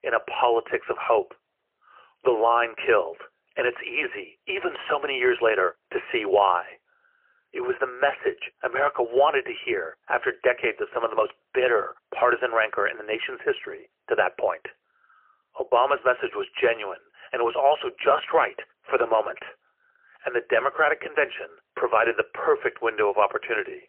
in a politics of hope? The line killed, and it's easy, even so many years later, to see why. It was the message America wanted to hear after decades of some of the most bitter partisan rancor in the nation's history to that point. Obama's message was genuine and it was also just right for the moment. And the Democratic convention provided the perfect window of opportunity.